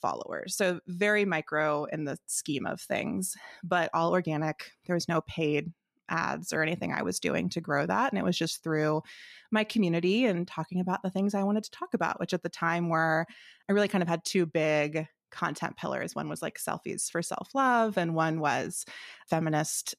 followers so very micro in the scheme of things but all organic there was no paid Ads or anything I was doing to grow that. And it was just through my community and talking about the things I wanted to talk about, which at the time were I really kind of had two big content pillars. One was like selfies for self love, and one was feminist